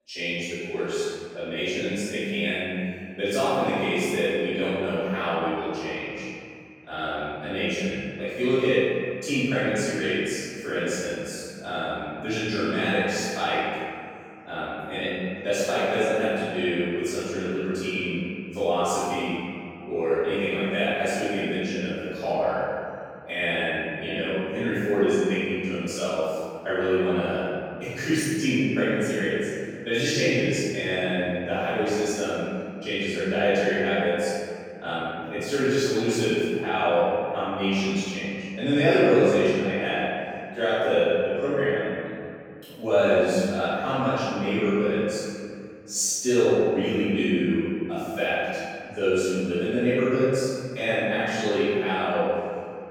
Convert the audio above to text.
change the course of nations. they can. but it's often the case that we don't know how we will change. Um, a nation. Like if you look at teen pregnancy rates, for instance, um, there's a dramatic spike. Um, and it, that spike doesn't have to do with some sort of libertine philosophy or anything like that. It has to do with the invention of the car. And, you know, Henry Ford isn't thinking to himself, I really want to increase teen pregnancy rates, but it just changes. And the highway system changes our dietary habits. Um, it's sort of just elusive how how nations change, and then the other realization I had throughout the the program was uh, how much neighborhoods still really do affect those who live in the neighborhoods, and actually how